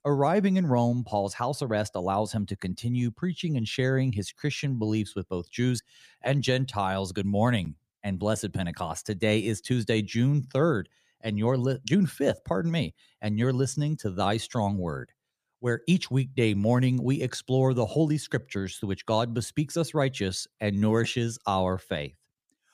arriving in rome paul's house arrest allows him to continue preaching and sharing his christian beliefs with both jews and gentiles good morning and blessed pentecost today is tuesday june 3rd and you're li- june 5th pardon me and you're listening to thy strong word where each weekday morning we explore the holy scriptures through which god bespeaks us righteous and nourishes our faith.